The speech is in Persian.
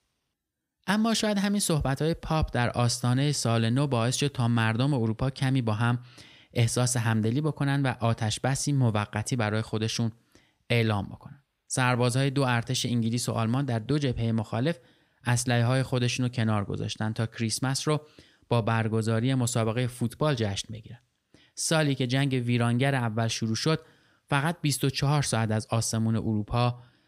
اما شاید همین صحبتهای پاپ در آستانه سال نو باعث شد تا مردم اروپا کمی با هم احساس همدلی بکنن و آتش بسی موقتی برای خودشون اعلام بکنن. سربازهای دو ارتش انگلیس و آلمان در دو جبهه مخالف اسلحه های خودشون رو کنار گذاشتن تا کریسمس رو با برگزاری مسابقه فوتبال جشن بگیرن. سالی که جنگ ویرانگر اول شروع شد، فقط 24 ساعت از آسمون اروپا